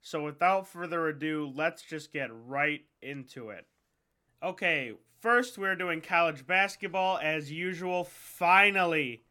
so, without further ado, let's just get right into it. Okay, first we're doing college basketball as usual. Finally,